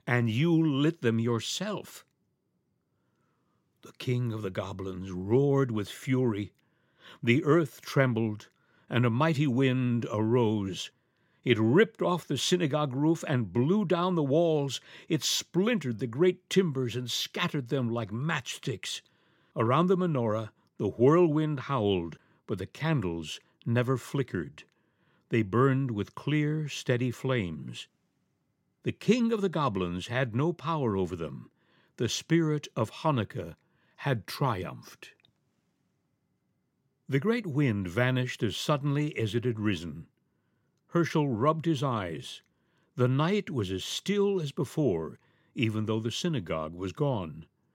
and you lit them yourself. The king of the goblins roared with fury. The earth trembled. And a mighty wind arose. It ripped off the synagogue roof and blew down the walls. It splintered the great timbers and scattered them like matchsticks. Around the menorah, the whirlwind howled, but the candles never flickered. They burned with clear, steady flames. The king of the goblins had no power over them. The spirit of Hanukkah had triumphed. The great wind vanished as suddenly as it had risen. Herschel rubbed his eyes. The night was as still as before, even though the synagogue was gone.